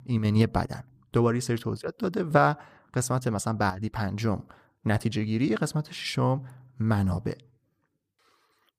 ایمنی بدن دوباره سری توضیحات داده و قسمت مثلا بعدی پنجم نتیجه گیری قسمت ششم منابع